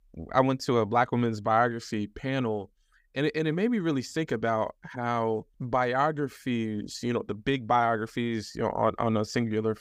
i went to a black women's biography panel and it, and it made me really think about how biographies, you know, the big biographies, you know, on, on a singular